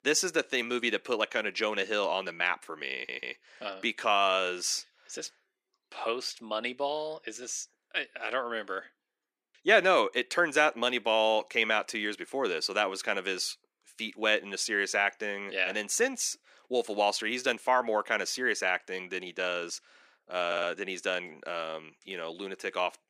this is the thing movie to put like kind of jonah hill on the map for me uh, because is this post moneyball is this I, I don't remember yeah no it turns out moneyball came out two years before this so that was kind of his feet wet into serious acting yeah. and then since Wolf of Wall Street, he's done far more kind of serious acting than he does uh, than he's done um, you know, lunatic off